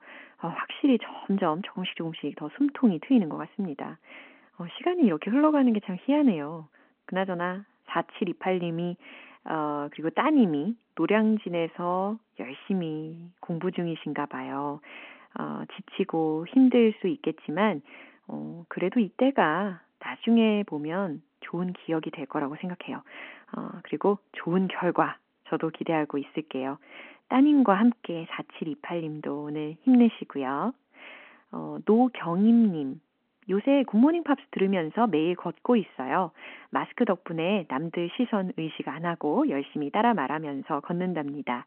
어, 확실히 점점 조금씩 조금씩 더 숨통이 트이는 것 같습니다. 어, 시간이 이렇게 흘러가는 게참 희한해요. 그나저나, 4728님이 어, 그리고 따님이 노량진에서 열심히 공부 중이신가 봐요. 어, 지치고 힘들 수 있겠지만, 어, 그래도 이때가 나중에 보면 좋은 기억이 될 거라고 생각해요. 어, 그리고 좋은 결과. 저도 기대하고 있을게요. 따님과 함께 4728님도 오늘 힘내시고요. 어, 노경임님. 요새 굿모닝 팝스 들으면서 매일 걷고 있어요 마스크 덕분에 남들 시선 의식 안하고 열심히 따라 말하면서 걷는답니다